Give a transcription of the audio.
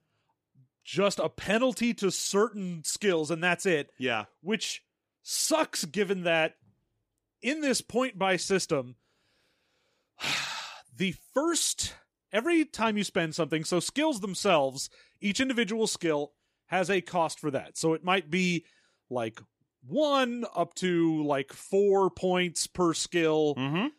just a penalty to certain skills and that's it yeah which sucks given that in this point by system the first every time you spend something so skills themselves each individual skill has a cost for that so it might be like one up to like four points per skill mm-hmm.